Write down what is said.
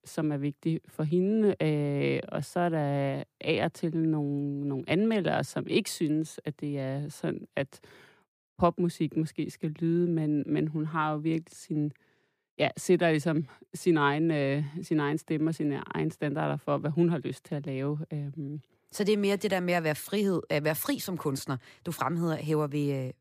som er vigtig for hende øh, og så der er der ære til nogle nogle anmeldere som ikke synes at det er sådan at popmusik måske skal lyde men men hun har jo virkelig sin ja, sætter ligesom sin egen, øh, sin egen stemme og sine egen standarder for, hvad hun har lyst til at lave. Øh. Så det er mere det der med at være, frihed, uh, være fri som kunstner, du fremhæver hæver ved,